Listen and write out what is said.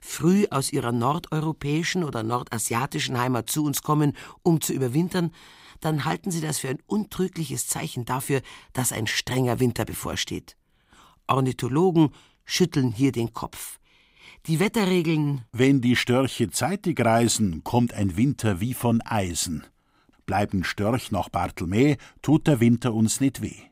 früh aus ihrer nordeuropäischen oder nordasiatischen Heimat zu uns kommen, um zu überwintern, dann halten sie das für ein untrügliches Zeichen dafür, dass ein strenger Winter bevorsteht. Ornithologen schütteln hier den Kopf. Die Wetterregeln Wenn die Störche zeitig reisen, kommt ein Winter wie von Eisen. Bleiben Störch nach Bartholomä, tut der Winter uns nicht weh.